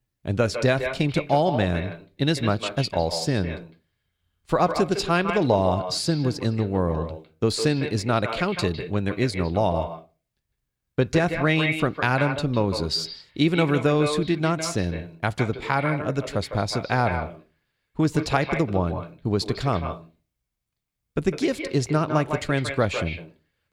And thus death came to all men, inasmuch as all sinned. For up to the time of the law, sin was in the world, though sin is not accounted when there is no law. But death reigned from Adam to Moses, even over those who did not sin, after the pattern of the trespass of Adam, who is the type of the one who was to come. But the gift is not like the transgression.